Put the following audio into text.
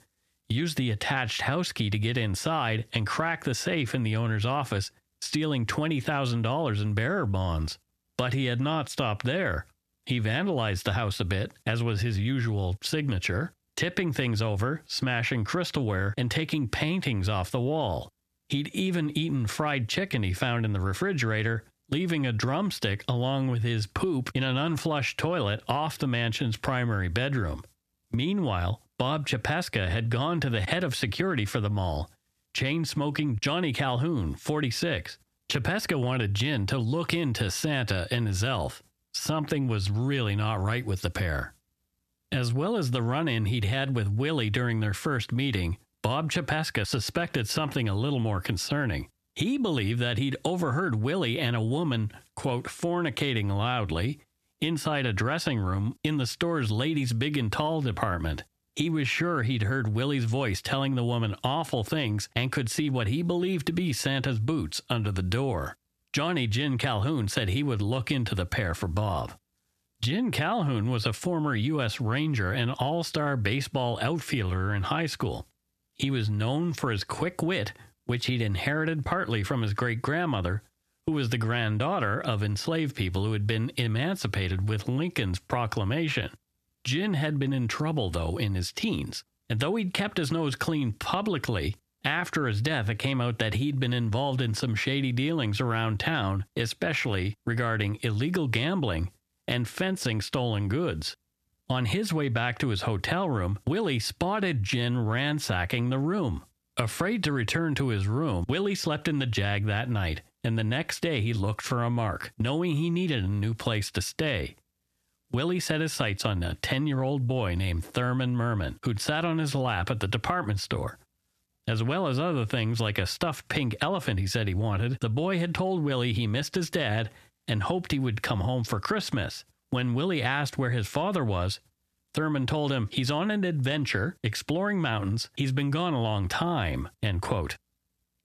used the attached house key to get inside and crack the safe in the owner's office, stealing $20,000 in bearer bonds, but he had not stopped there. He vandalized the house a bit as was his usual signature tipping things over smashing crystalware and taking paintings off the wall he'd even eaten fried chicken he found in the refrigerator leaving a drumstick along with his poop in an unflushed toilet off the mansion's primary bedroom meanwhile bob chapeska had gone to the head of security for the mall chain smoking johnny calhoun 46 chapeska wanted gin to look into santa and his elf Something was really not right with the pair. As well as the run in he'd had with Willie during their first meeting, Bob Cepesca suspected something a little more concerning. He believed that he'd overheard Willie and a woman, quote, fornicating loudly inside a dressing room in the store's Ladies Big and Tall department. He was sure he'd heard Willie's voice telling the woman awful things and could see what he believed to be Santa's boots under the door johnny jin calhoun said he would look into the pair for bob. jin calhoun was a former u s ranger and all star baseball outfielder in high school he was known for his quick wit which he'd inherited partly from his great grandmother who was the granddaughter of enslaved people who had been emancipated with lincoln's proclamation jin had been in trouble though in his teens and though he'd kept his nose clean publicly after his death it came out that he'd been involved in some shady dealings around town especially regarding illegal gambling and fencing stolen goods on his way back to his hotel room willie spotted gin ransacking the room. afraid to return to his room willie slept in the jag that night and the next day he looked for a mark knowing he needed a new place to stay willie set his sights on a ten year old boy named thurman merman who'd sat on his lap at the department store. As well as other things like a stuffed pink elephant he said he wanted, the boy had told Willie he missed his dad and hoped he would come home for Christmas. When Willie asked where his father was, Thurman told him, He's on an adventure, exploring mountains. He's been gone a long time. End quote.